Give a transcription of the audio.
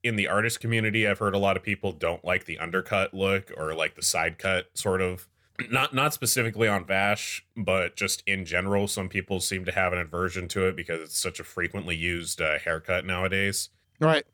in the artist community i've heard a lot of people don't like the undercut look or like the side cut sort of not not specifically on vash but just in general some people seem to have an aversion to it because it's such a frequently used uh, haircut nowadays right